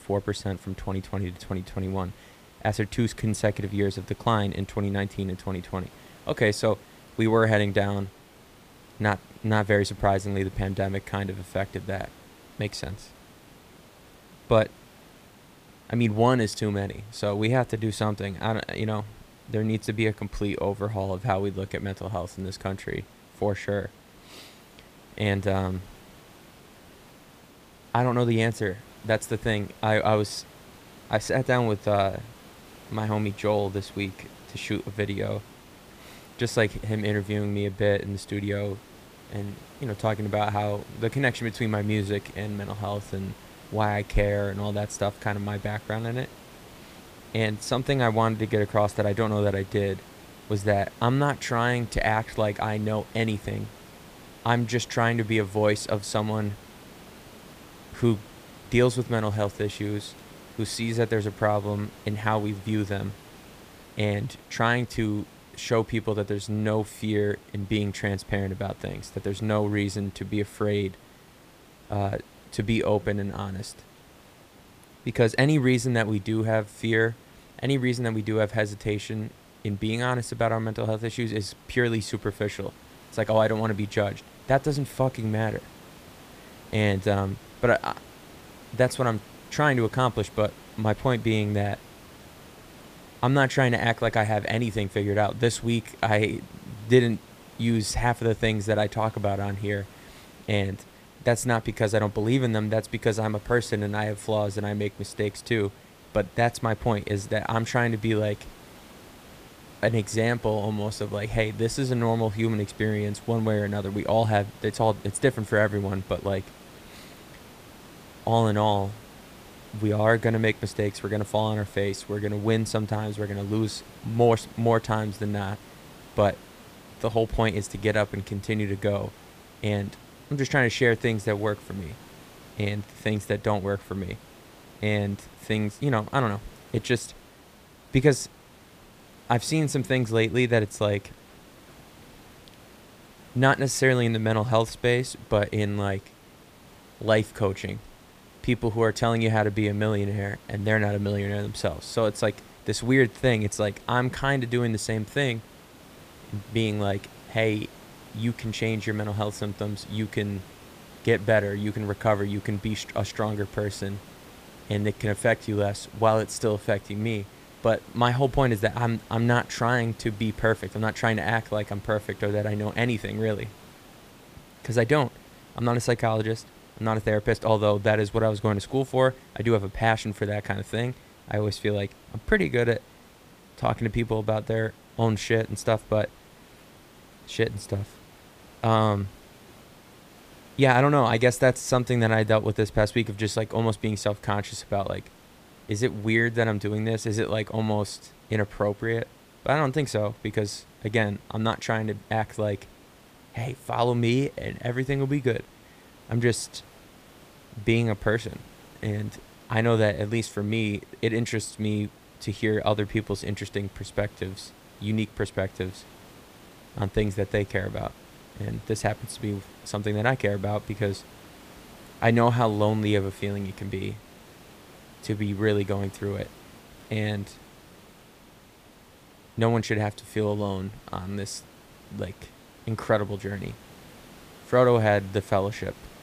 4% from 2020 to 2021 after two consecutive years of decline in 2019 and 2020. Okay, so we were heading down not not very surprisingly the pandemic kind of affected that makes sense but i mean one is too many so we have to do something i don't you know there needs to be a complete overhaul of how we look at mental health in this country for sure and um i don't know the answer that's the thing i i was i sat down with uh my homie Joel this week to shoot a video just like him interviewing me a bit in the studio and you know talking about how the connection between my music and mental health and why I care and all that stuff kind of my background in it and something I wanted to get across that I don't know that I did was that I'm not trying to act like I know anything I'm just trying to be a voice of someone who deals with mental health issues who sees that there's a problem in how we view them and trying to show people that there's no fear in being transparent about things, that there's no reason to be afraid uh, to be open and honest. Because any reason that we do have fear, any reason that we do have hesitation in being honest about our mental health issues is purely superficial. It's like, "Oh, I don't want to be judged." That doesn't fucking matter. And um but I, I, that's what I'm trying to accomplish, but my point being that I'm not trying to act like I have anything figured out. This week, I didn't use half of the things that I talk about on here. And that's not because I don't believe in them. That's because I'm a person and I have flaws and I make mistakes too. But that's my point is that I'm trying to be like an example almost of like, hey, this is a normal human experience, one way or another. We all have, it's all, it's different for everyone. But like, all in all, we are going to make mistakes. We're going to fall on our face. We're going to win sometimes. We're going to lose more, more times than not. But the whole point is to get up and continue to go. And I'm just trying to share things that work for me and things that don't work for me. And things, you know, I don't know. It just because I've seen some things lately that it's like not necessarily in the mental health space, but in like life coaching people who are telling you how to be a millionaire and they're not a millionaire themselves. So it's like this weird thing. It's like I'm kind of doing the same thing and being like, "Hey, you can change your mental health symptoms. You can get better. You can recover. You can be a stronger person and it can affect you less while it's still affecting me." But my whole point is that I'm I'm not trying to be perfect. I'm not trying to act like I'm perfect or that I know anything, really. Cuz I don't. I'm not a psychologist. I'm not a therapist, although that is what I was going to school for. I do have a passion for that kind of thing. I always feel like I'm pretty good at talking to people about their own shit and stuff, but shit and stuff. Um, yeah, I don't know. I guess that's something that I dealt with this past week of just like almost being self conscious about like, is it weird that I'm doing this? Is it like almost inappropriate? But I don't think so because, again, I'm not trying to act like, hey, follow me and everything will be good i'm just being a person. and i know that, at least for me, it interests me to hear other people's interesting perspectives, unique perspectives, on things that they care about. and this happens to be something that i care about because i know how lonely of a feeling it can be to be really going through it. and no one should have to feel alone on this like incredible journey. frodo had the fellowship